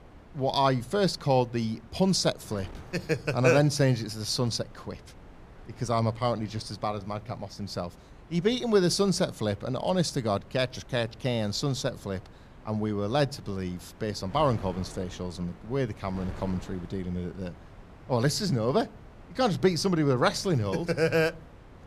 what I first called the punset flip, and I then changed it to the sunset quip. Because I'm apparently just as bad as Madcap Moss himself. He beat him with a sunset flip, and honest to God, Ketch, catch, K, and sunset flip. And we were led to believe, based on Baron Corbin's facials and the way the camera and the commentary were dealing with it, that, oh, this isn't over. You can't just beat somebody with a wrestling hold.